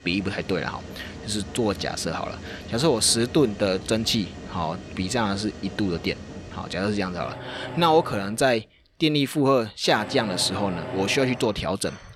比例不太对了哈，就是做假设好了，假设我十吨的蒸汽，好，比这样的是一度的电。好，假设是这样子好了，那我可能在电力负荷下降的时候呢，我需要去做调整